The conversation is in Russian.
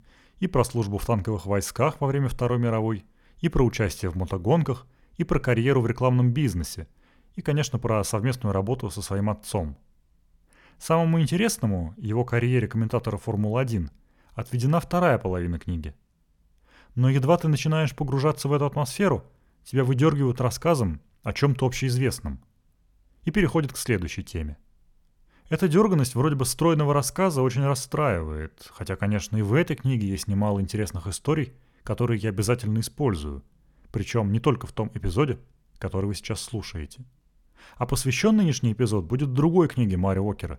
и про службу в танковых войсках во время Второй мировой, и про участие в мотогонках, и про карьеру в рекламном бизнесе, и, конечно, про совместную работу со своим отцом. Самому интересному его карьере комментатора Формулы-1 отведена вторая половина книги. Но едва ты начинаешь погружаться в эту атмосферу, тебя выдергивают рассказом о чем-то общеизвестном. И переходит к следующей теме. Эта дерганность вроде бы стройного рассказа очень расстраивает, хотя, конечно, и в этой книге есть немало интересных историй, которые я обязательно использую, причем не только в том эпизоде, который вы сейчас слушаете. А посвященный нынешний эпизод будет другой книге Марио Уокера,